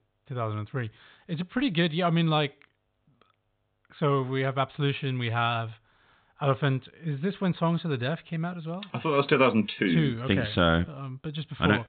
It's a pretty good year. I mean, like, so we have Absolution, we have Elephant. Is this when Songs of the Deaf came out as well? I thought that was 2002. I Two, okay. think so. Um, but just before. I